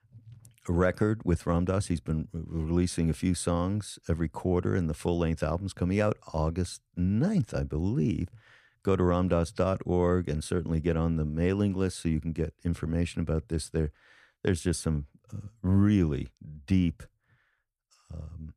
record with Ramdas, he's been re- releasing a few songs every quarter and the full-length albums coming out, August 9th, I believe. Go to Ramdas.org and certainly get on the mailing list so you can get information about this. There. There's just some uh, really deep um,